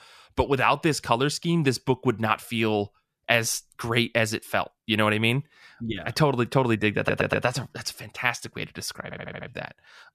but without this color scheme this book would not feel as great as it felt. You know what I mean? Yeah, I totally totally dig that. That's a that's a fantastic way to describe that.